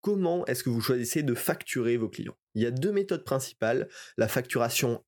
Comment est-ce que vous choisissez de facturer vos clients? Il y a deux méthodes principales, la facturation